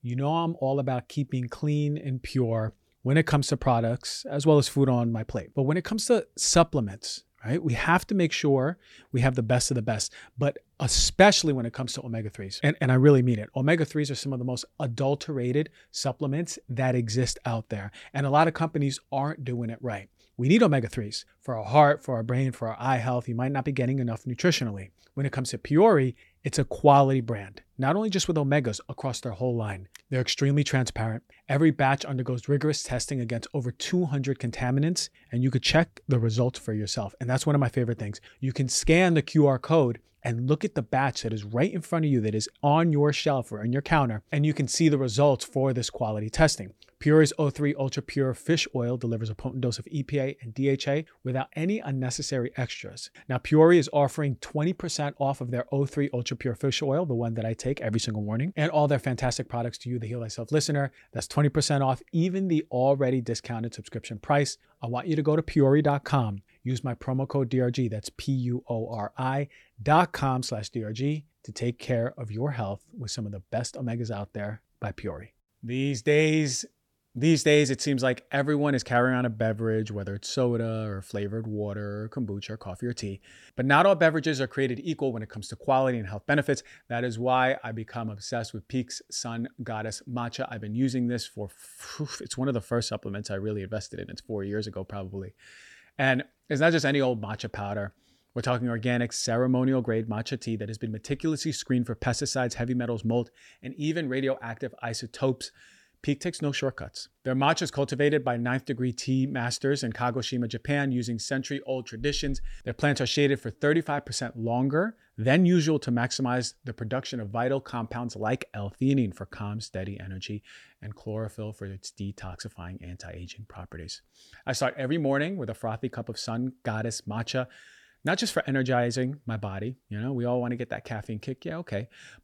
You know, I'm all about keeping clean and pure. When it comes to products as well as food on my plate. But when it comes to supplements, right, we have to make sure we have the best of the best, but especially when it comes to omega 3s. And, and I really mean it. Omega 3s are some of the most adulterated supplements that exist out there. And a lot of companies aren't doing it right. We need omega 3s for our heart, for our brain, for our eye health. You might not be getting enough nutritionally. When it comes to piori, it's a quality brand, not only just with Omegas, across their whole line. They're extremely transparent. Every batch undergoes rigorous testing against over 200 contaminants, and you could check the results for yourself. And that's one of my favorite things. You can scan the QR code and look at the batch that is right in front of you, that is on your shelf or in your counter, and you can see the results for this quality testing. Puri's O3 Ultra Pure Fish Oil delivers a potent dose of EPA and DHA without any unnecessary extras. Now, Puri is offering 20% off of their O3 Ultra Pure Fish Oil, the one that I take every single morning, and all their fantastic products to you, the Heal Myself listener. That's 20% off even the already discounted subscription price. I want you to go to Puri.com. Use my promo code DRG, that's P U O R I, dot com slash DRG to take care of your health with some of the best omegas out there by Puri. These days, these days it seems like everyone is carrying on a beverage whether it's soda or flavored water, or kombucha, or coffee or tea. But not all beverages are created equal when it comes to quality and health benefits. That is why I become obsessed with Peak's Sun Goddess Matcha. I've been using this for it's one of the first supplements I really invested in it's 4 years ago probably. And it's not just any old matcha powder. We're talking organic, ceremonial grade matcha tea that has been meticulously screened for pesticides, heavy metals, mold, and even radioactive isotopes. Takes no shortcuts. Their matcha is cultivated by ninth degree tea masters in Kagoshima, Japan, using century old traditions. Their plants are shaded for 35% longer than usual to maximize the production of vital compounds like L theanine for calm, steady energy and chlorophyll for its detoxifying, anti aging properties. I start every morning with a frothy cup of sun goddess matcha. Not just for energizing my body, you know, we all wanna get that caffeine kick, yeah, okay,